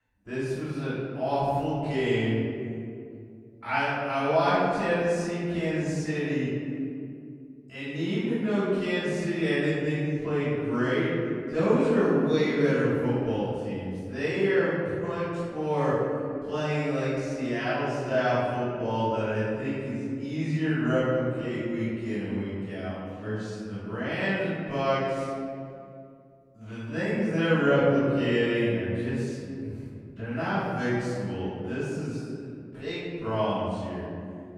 This was an awful game. I I watched Tennessee Kansas City and even though Kansas City I didn't think played great. Those are way better football teams. They are much more playing like Seattle style football that I think is easier to replicate week in and week out versus the Rams and Bucks. The things they're replicating are just—they're not fixable. This is big problems here.